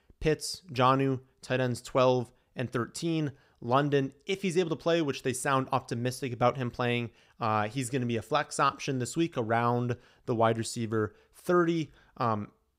Pitts, Janu, tight ends 12 and 13. London, if he's able to play, which they sound optimistic about him playing, uh, he's gonna be a flex option this week around the wide receiver 30. Um,